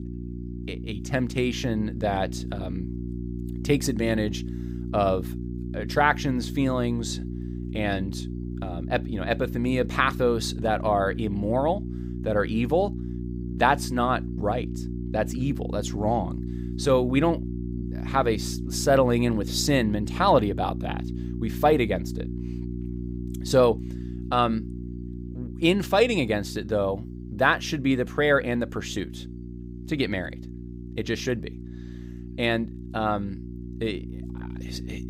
a temptation that um, takes advantage of attractions, feelings, and. Um, you know, epithemia, pathos that are immoral, that are evil. That's not right. That's evil. That's wrong. So we don't have a settling in with sin mentality about that. We fight against it. So, um, in fighting against it, though, that should be the prayer and the pursuit to get married. It just should be. And um,